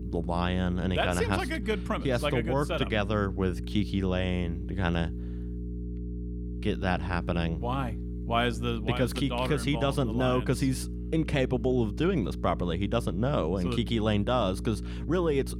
the lion, and he kind of has to. He has to work together with Kiki Lane to kind of get that happening. Why? Why is the because because he doesn't know because he's incapable of doing this properly. He doesn't know, and Kiki Lane does because really it's